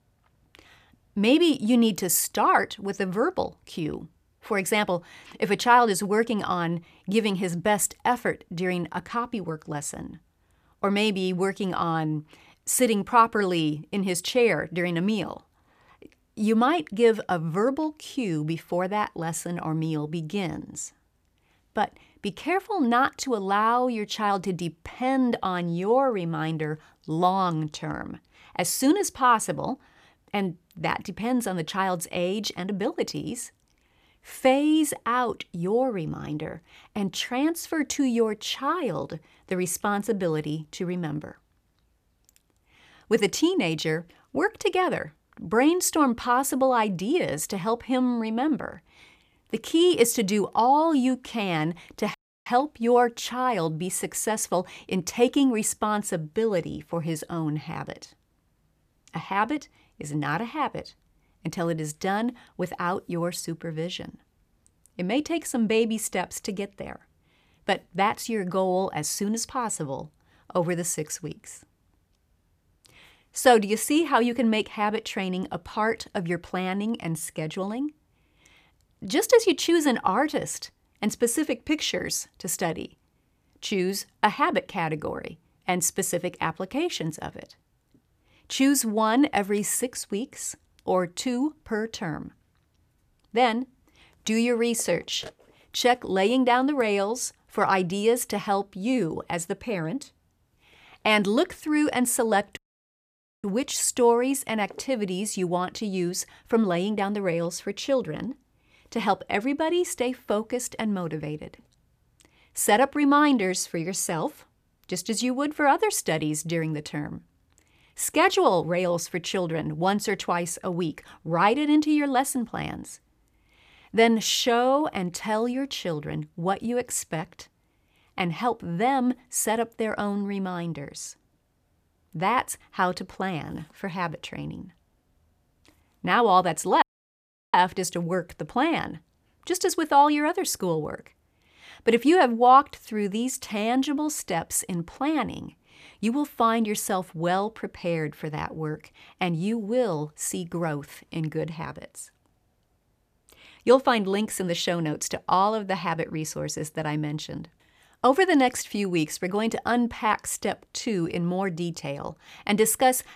Maybe you need to start with a verbal cue. For example, if a child is working on giving his best effort during a copywork lesson or maybe working on sitting properly in his chair during a meal, you might give a verbal cue before that lesson or meal begins. But Be careful not to allow your child to depend on your reminder long term. As soon as possible, and that depends on the child's age and abilities, phase out your reminder and transfer to your child the responsibility to remember. With a teenager, work together, brainstorm possible ideas to help him remember. The key is to do all you can to help your child be successful in taking responsibility for his own habit. A habit is not a habit until it is done without your supervision. It may take some baby steps to get there, but that's your goal as soon as possible over the six weeks. So do you see how you can make habit training a part of your planning and scheduling? Just as you choose an artist and specific pictures to study, choose a habit category and specific applications of it. Choose one every six weeks or two per term. Then, do your research. Check Laying Down the Rails for ideas to help you as the parent. And look through and select which stories and activities you want to use from Laying Down the Rails for Children. To help everybody stay focused and motivated, set up reminders for yourself, just as you would for other studies during the term. Schedule rails for children once or twice a week, write it into your lesson plans. Then show and tell your children what you expect and help them set up their own reminders. That's how to plan for habit training. Now, all that's left is to work the plan. Just as with all your other schoolwork. But if you have walked through these tangible steps in planning, you will find yourself well prepared for that work and you will see growth in good habits. You'll find links in the show notes to all of the habit resources that I mentioned. Over the next few weeks, we're going to unpack step two in more detail and discuss